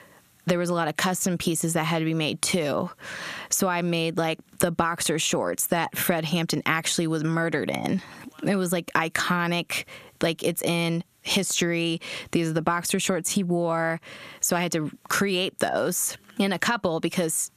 there was a lot of custom pieces that had to be made too. So, I made like the boxer shorts that Fred Hampton actually was murdered in. It was like iconic, like it's in history. These are the boxer shorts he wore. So, I had to create those in a couple because